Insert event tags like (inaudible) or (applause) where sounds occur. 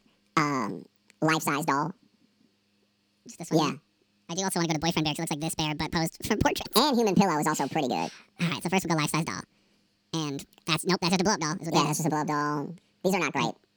um life size doll? Just this one, yeah. There. I do also want to go to boyfriend bear because it looks like this bear but posed for portraits (laughs) and human pillow is also pretty good. All right, so first we'll go life size doll and. That's nope, that's just a blow up doll is what that's Yeah, is. that's just a blow up doll. These are not great.